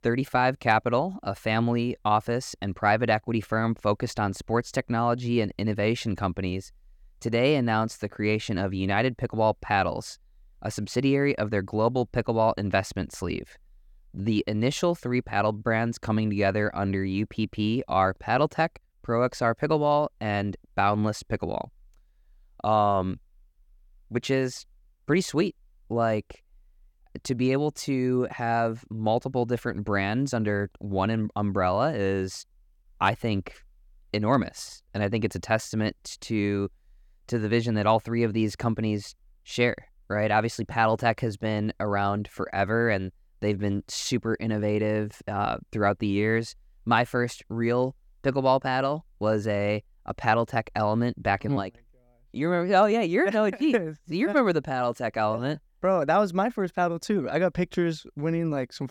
35 Capital, a family office and private equity firm focused on sports technology and innovation companies, today announced the creation of United Pickleball Paddles, a subsidiary of their global pickleball investment sleeve. The initial three paddle brands coming together under UPP are PaddleTech, ProXR Pickleball, and Boundless Pickleball. Um which is pretty sweet like to be able to have multiple different brands under one umbrella is i think enormous and i think it's a testament to to the vision that all three of these companies share right obviously paddle tech has been around forever and they've been super innovative uh, throughout the years my first real pickleball paddle was a, a paddle tech element back in mm-hmm. like you remember? Oh yeah, you're an no, OG. You remember the Paddle Tech element, bro? That was my first paddle too. I got pictures winning like some